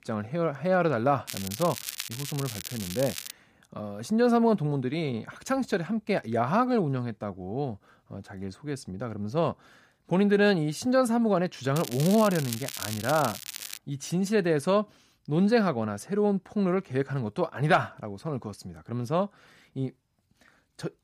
해야 헤아려달라라면서 이 호소문을 발표했는데, 어, 신전사무관 동문들이 학창시절에 함께 야학을 운영했다고 어, 자기를 소개했습니다. 그러면서 본인들은 이 신전사무관의 주장을 옹호하려는 게 아니라 이 진실에 대해서 논쟁하거나 새로운 폭로를 계획하는 것도 아니다. 라고 선을 그었습니다. 그러면서 이